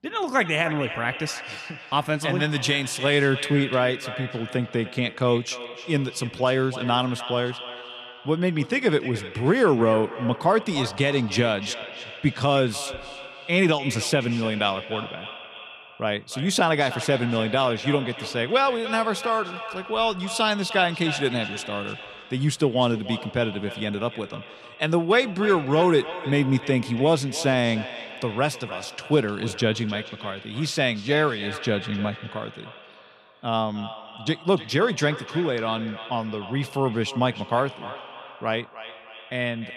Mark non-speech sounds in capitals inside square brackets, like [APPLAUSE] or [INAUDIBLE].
didn't it look like they hadn't really practiced [LAUGHS] offensively. And then the Jane Slater tweet, right? Some people think they can't coach in the, some players, anonymous players. What made me think of it was Breer wrote McCarthy is getting judged because. Andy Dalton's a seven million dollar quarterback, right? So you sign a guy for seven million dollars, you don't get to say, "Well, we didn't have our starter." It's like, "Well, you signed this guy in case you didn't have your starter that you still wanted to be competitive if you ended up with him." And the way Breer wrote it made me think he wasn't saying the rest of us Twitter is judging Mike McCarthy. He's saying Jerry is judging Mike McCarthy. Um, J- Look, Jerry drank the Kool Aid on on the refurbished Mike McCarthy, right? And